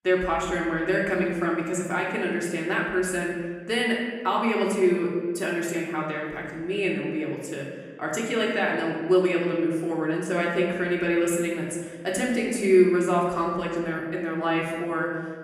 their posture and where they're coming from because if i can understand that person then i'll be able to to understand how they're impacting me, and then we'll be able to articulate that, and then we'll be able to move forward. And so, I think for anybody listening that's attempting to resolve conflict in their in their life, or